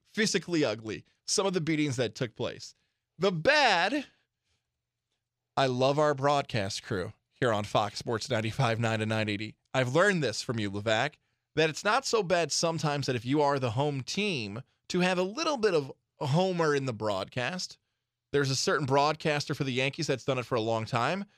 physically ugly. Some of the beatings that took place. The bad, I love our broadcast crew here on Fox Sports 95, 9, and 980. I've learned this from you, Levac, that it's not so bad sometimes that if you are the home team to have a little bit of a homer in the broadcast. There's a certain broadcaster for the Yankees that's done it for a long time.